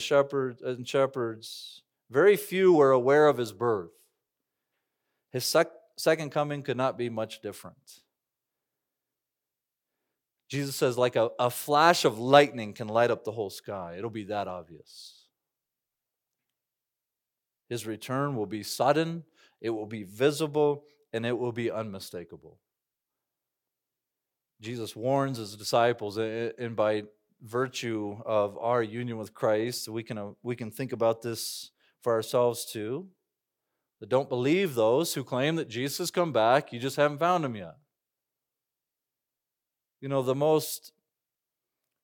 shepherd, and shepherds. Very few were aware of his birth. His sec- second coming could not be much different. Jesus says, like a, a flash of lightning can light up the whole sky. It'll be that obvious. His return will be sudden, it will be visible, and it will be unmistakable. Jesus warns his disciples, and by virtue of our union with Christ, we can, we can think about this for ourselves too. But don't believe those who claim that Jesus has come back, you just haven't found him yet. You know, the most